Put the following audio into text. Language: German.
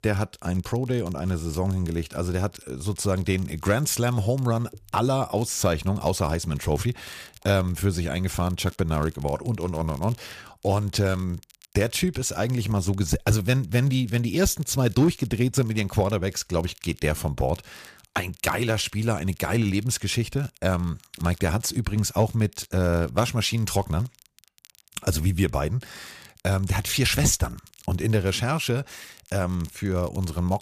der hat ein Pro-Day und eine Saison hingelegt. Also der hat äh, sozusagen den Grand Slam-Homerun aller Auszeichnungen, außer Heisman Trophy, ähm, für sich eingefahren, Chuck Benarik Award und und und und und Und ähm, der Typ ist eigentlich mal so gesehen, Also wenn, wenn die, wenn die ersten zwei durchgedreht sind mit ihren Quarterbacks, glaube ich, geht der vom Bord. Ein geiler Spieler, eine geile Lebensgeschichte. Ähm, Mike, der hat's übrigens auch mit waschmaschinen äh, Waschmaschinentrocknern. Also wie wir beiden. Ähm, der hat vier Schwestern. Und in der Recherche ähm, für unseren